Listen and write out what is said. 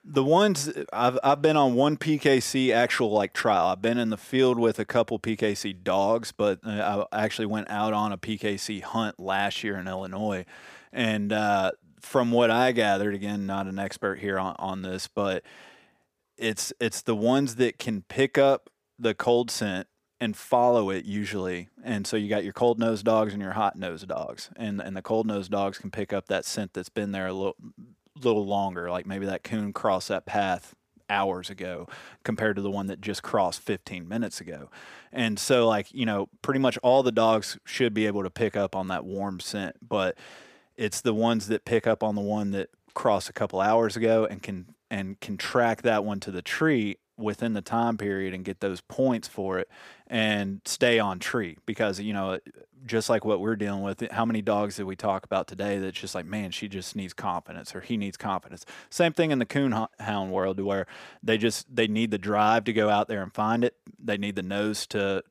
The ones I've I've been on one PKC actual like trial. I've been in the field with a couple PKC dogs, but I actually went out on a PKC hunt last year in Illinois. And uh, from what I gathered, again not an expert here on on this, but it's it's the ones that can pick up the cold scent. And follow it usually. And so you got your cold nosed dogs and your hot nose dogs. And and the cold nosed dogs can pick up that scent that's been there a little little longer. Like maybe that coon crossed that path hours ago compared to the one that just crossed 15 minutes ago. And so, like, you know, pretty much all the dogs should be able to pick up on that warm scent, but it's the ones that pick up on the one that crossed a couple hours ago and can and can track that one to the tree within the time period and get those points for it and stay on tree because you know just like what we're dealing with how many dogs that we talk about today that's just like man she just needs confidence or he needs confidence same thing in the coon hound world where they just they need the drive to go out there and find it they need the nose to